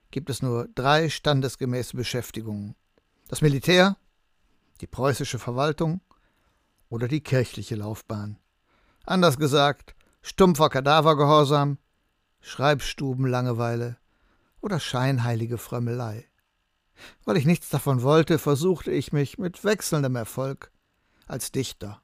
gibt es nur drei standesgemäße Beschäftigungen. Das Militär, die preußische Verwaltung, oder die kirchliche Laufbahn. Anders gesagt, stumpfer Kadavergehorsam, Schreibstubenlangeweile oder scheinheilige Frömmelei. Weil ich nichts davon wollte, versuchte ich mich mit wechselndem Erfolg als Dichter